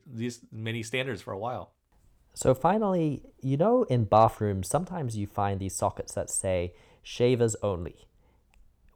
these many standards for a while so, finally, you know, in bathrooms, sometimes you find these sockets that say shavers only.